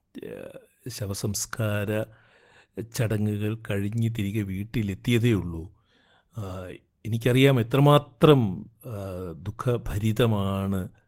ശവസംസ്കാര ചടങ്ങുകൾ കഴിഞ്ഞ് തിരികെ വീട്ടിലെത്തിയതേയുള്ളൂ എനിക്കറിയാം എത്രമാത്രം ദുഃഖഭരിതമാണ്